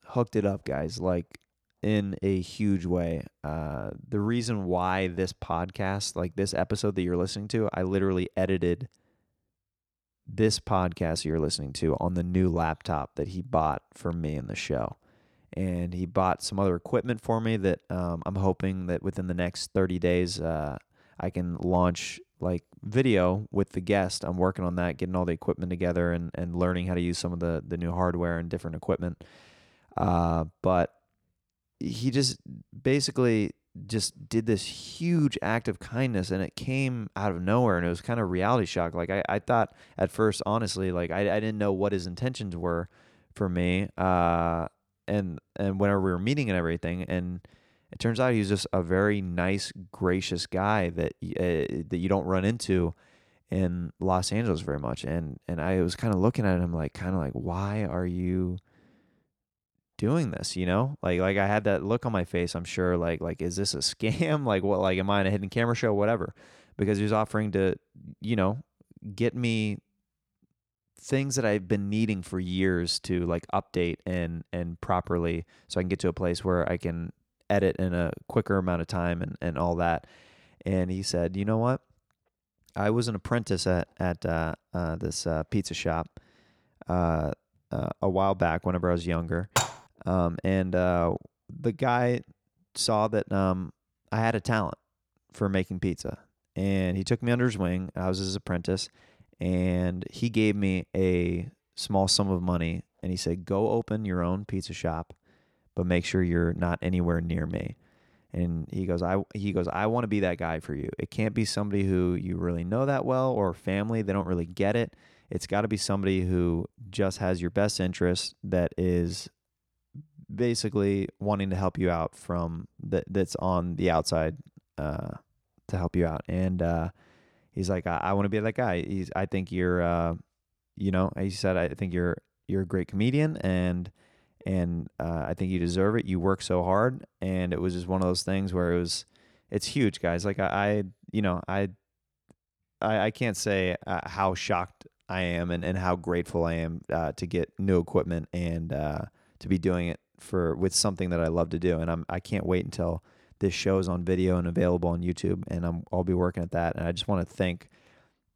hooked it up guys like in a huge way uh, the reason why this podcast like this episode that you're listening to i literally edited this podcast that you're listening to on the new laptop that he bought for me in the show and he bought some other equipment for me that um, i'm hoping that within the next 30 days uh, i can launch like video with the guest i'm working on that getting all the equipment together and, and learning how to use some of the, the new hardware and different equipment uh, but he just basically just did this huge act of kindness and it came out of nowhere and it was kind of reality shock like i, I thought at first honestly like I, I didn't know what his intentions were for me uh, and and whenever we were meeting and everything and it turns out he was just a very nice gracious guy that uh, that you don't run into in los angeles very much and, and i was kind of looking at him like kind of like why are you Doing this, you know, like like I had that look on my face. I'm sure, like like is this a scam? like what? Like am I in a hidden camera show? Whatever, because he was offering to, you know, get me things that I've been needing for years to like update and and properly, so I can get to a place where I can edit in a quicker amount of time and, and all that. And he said, you know what? I was an apprentice at, at uh, uh, this uh, pizza shop uh, uh, a while back whenever I was younger um and uh, the guy saw that um i had a talent for making pizza and he took me under his wing i was his apprentice and he gave me a small sum of money and he said go open your own pizza shop but make sure you're not anywhere near me and he goes i he goes i want to be that guy for you it can't be somebody who you really know that well or family they don't really get it it's got to be somebody who just has your best interest that is Basically, wanting to help you out from that—that's on the outside uh, to help you out, and uh, he's like, "I, I want to be that guy." He's, I think you're, uh, you know, he said, "I think you're you're a great comedian, and and uh, I think you deserve it. You work so hard, and it was just one of those things where it was, it's huge, guys. Like I, I you know, I, I, I can't say uh, how shocked I am and and how grateful I am uh, to get new equipment and uh, to be doing it." for with something that i love to do and I'm, i can't wait until this show is on video and available on youtube and I'm, i'll be working at that and i just want to thank